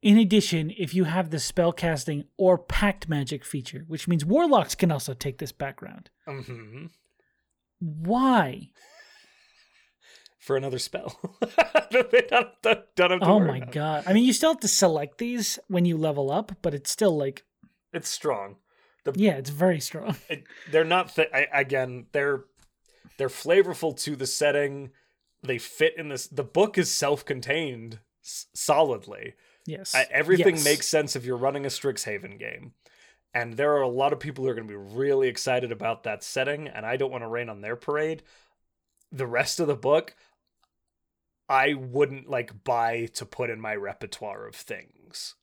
In addition, if you have the spellcasting or packed magic feature, which means warlocks can also take this background. mm Mhm. Why? For another spell. Don't have to oh my now. god! I mean, you still have to select these when you level up, but it's still like—it's strong. The, yeah, it's very strong. It, they're not I, again. They're they're flavorful to the setting. They fit in this. The book is self-contained, s- solidly. Yes, I, everything yes. makes sense if you're running a Strixhaven game. And there are a lot of people who are going to be really excited about that setting, and I don't want to rain on their parade. The rest of the book, I wouldn't like buy to put in my repertoire of things